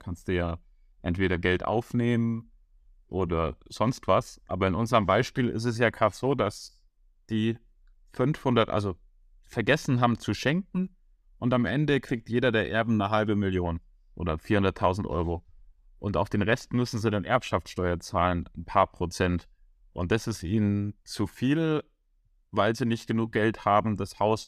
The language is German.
kannst du ja entweder Geld aufnehmen oder sonst was. Aber in unserem Beispiel ist es ja gerade so, dass die 500, also vergessen haben zu schenken und am Ende kriegt jeder der Erben eine halbe Million oder 400.000 Euro. Und auch den Rest müssen sie dann Erbschaftssteuer zahlen, ein paar Prozent. Und das ist ihnen zu viel, weil sie nicht genug Geld haben, das Haus